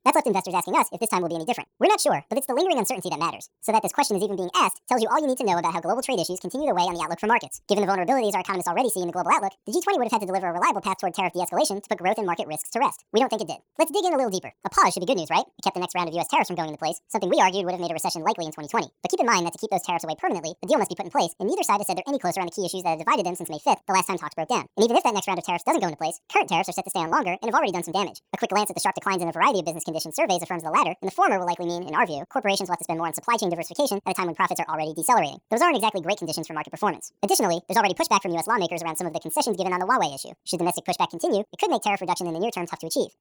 That's left investors asking us if this time will be any different. We're not sure, but it's the lingering uncertainty that matters. So, that this question is even being asked tells you all you need to know about how global trade issues continue the way on the outlook for markets. Given the vulnerabilities our economists already see in the global outlook, the G20 would have had to deliver a reliable path toward tariff de escalation to put growth and market risks to rest. We don't think it did. Let's dig in a little deeper. A pause should be good news, right? It kept the next round of US tariffs from going into place, something we argued would have made a recession likely in 2020 but keep in mind that to keep those tariffs away permanently the deal must be put in place and neither side has said they're any closer on the key issues that have divided them since may 5th the last time talks broke down and even if that next round of tariffs doesn't go into place current tariffs are set to stay on longer and have already done some damage a quick glance at the sharp declines in a variety of business conditions surveys affirms the latter and the former will likely mean in our view corporations will have to spend more on supply chain diversification at a time when profits are already decelerating those aren't exactly great conditions for market performance. Additionally, there's already pushback from US lawmakers around some of the concessions given on the Huawei issue. Should domestic pushback continue, it could make tariff reduction in the near term tough to achieve.